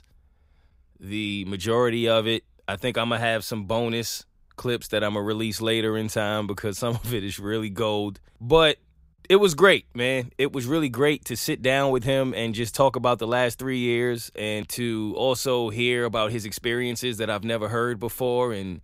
the majority of it. I think I'm going to have some bonus clips that I'm going to release later in time because some of it is really gold. But it was great, man. It was really great to sit down with him and just talk about the last 3 years and to also hear about his experiences that I've never heard before and